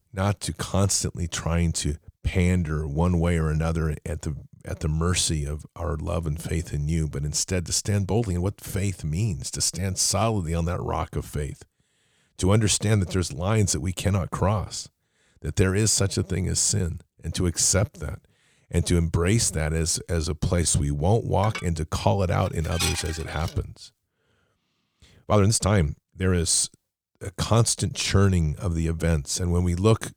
not to constantly trying to pander one way or another at the at the mercy of our love and faith in you but instead to stand boldly in what faith means to stand solidly on that rock of faith to understand that there's lines that we cannot cross that there is such a thing as sin, and to accept that, and to embrace that as, as a place we won't walk, and to call it out in others as it happens. Father, in this time, there is a constant churning of the events. And when we look